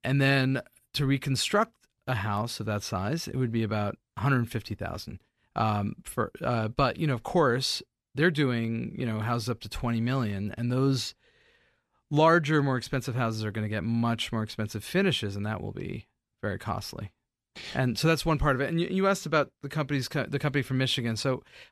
and then to reconstruct a house of that size it would be about 150,000 um for uh but you know of course they're doing, you know, houses up to twenty million, and those larger, more expensive houses are going to get much more expensive finishes, and that will be very costly. And so that's one part of it. And you asked about the company's co- the company from Michigan. So